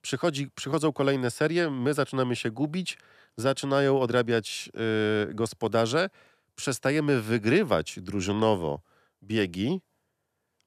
Przychodzi, przychodzą kolejne serie, my zaczynamy się gubić, zaczynają odrabiać y, gospodarze. Przestajemy wygrywać drużynowo biegi,